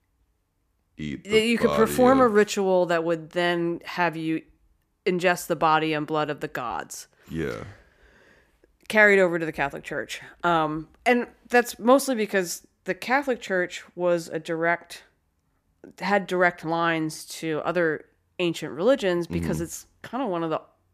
Eat that you could perform of- a ritual that would then have you ingest the body and blood of the gods yeah carried over to the catholic church um, and that's mostly because the catholic church was a direct had direct lines to other ancient religions because mm-hmm. it's kind of one of the